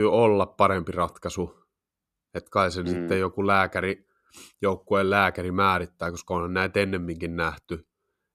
olla parempi ratkaisu. Että kai sen mm. sitten joku lääkäri, joukkueen lääkäri määrittää, koska on näitä ennemminkin nähty,